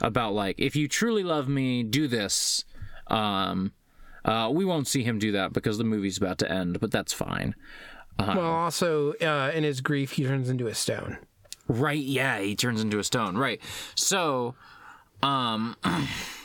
about like if you truly love me do this um uh, we won't see him do that because the movie's about to end, but that's fine. Uh, well, also, uh, in his grief, he turns into a stone. Right? Yeah, he turns into a stone. Right. So, um,